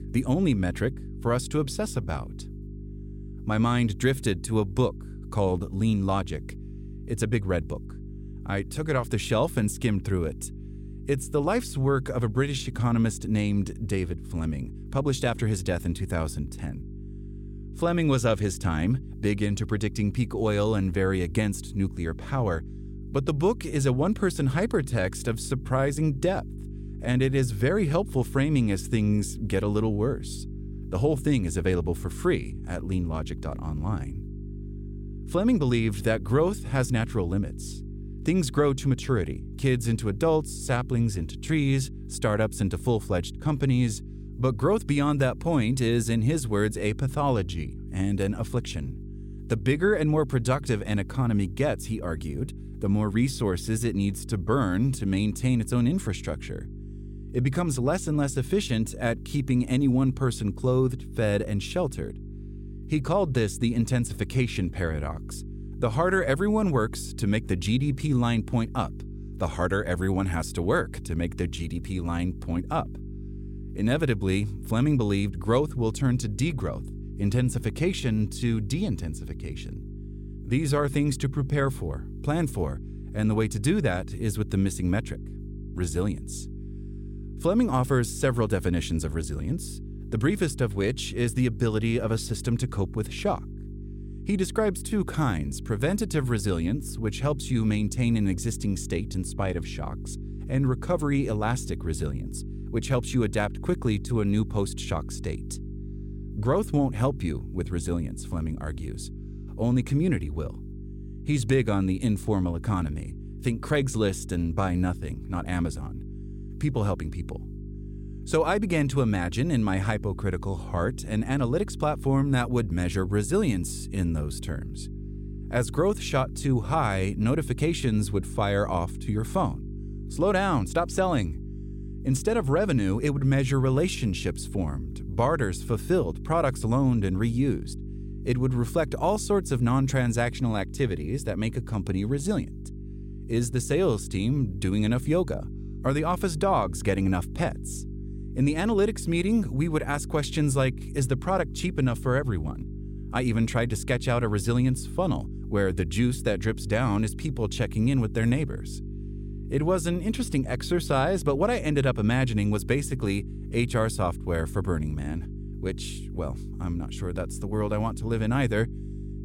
the only metric, for us to obsess about? My mind drifted to a book called Lean Logic. It's a big red book. I took it off the shelf and skimmed through it. It's the life's work of a British economist named David Fleming, published after his death in 2010. Fleming was of his time, big into predicting peak oil and very against nuclear power. But the book is a one person hypertext of surprising depth, and it is very helpful framing as things get a little worse. The whole thing is available for free at leanlogic.online. Fleming believed that growth has natural limits. Things grow to maturity kids into adults, saplings into trees, startups into full fledged companies. But growth beyond that point is, in his words, a pathology and an affliction. The bigger and more productive an economy gets, he argued. The more resources it needs to burn to maintain its own infrastructure. It becomes less and less efficient at keeping any one person clothed, fed, and sheltered. He called this the intensification paradox. The harder everyone works to make the GDP line point up, the harder everyone has to work to make the GDP line point up. Inevitably, Fleming believed growth will turn to degrowth, intensification to de intensification. These are things to prepare for, plan for, and the way to do that is with the missing metric resilience. Fleming offers several definitions of resilience, the briefest of which is the ability of a system to cope with shock. He describes two kinds preventative resilience, which helps you maintain an existing state in spite of shocks, and recovery elastic resilience, which helps you adapt quickly to a new post shock state. Growth won't help you with resilience, Fleming argues. Only community will. He's big on the informal economy. Think Craigslist and buy nothing, not Amazon. People helping people. So I began to imagine, in my hypocritical heart, an analytics platform that would measure resilience in those terms. As growth shot too high, notifications would fire off to your phone slow down, stop selling. Instead of revenue, it would measure relationships formed, barters fulfilled, products loaned and reused. It would reflect all sorts of non transactional activities that make a company resilient. Is the sales team doing enough yoga? Are the office dogs getting enough pets? In the analytics meeting, we would ask questions like Is the product cheap enough for everyone? I even tried to sketch out a resilience funnel where the juice that drips down is people checking in with their neighbors. It was an interesting exercise, but what I ended up imagining was basically HR software for Burning Man. Which, well, I'm not sure that's the world I want to live in either.